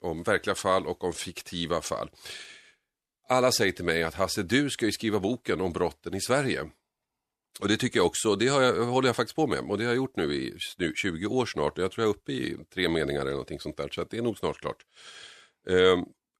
om verkliga fall och om fiktiva fall. Alla säger till mig att Hasse, du ska ju skriva boken om brotten i Sverige. Och Det tycker jag också det jag, håller jag faktiskt på med. och Det har jag gjort nu i nu 20 år snart och jag tror jag är uppe i tre meningar eller nåt sånt där. Så att det är nog snart klart. Ehm,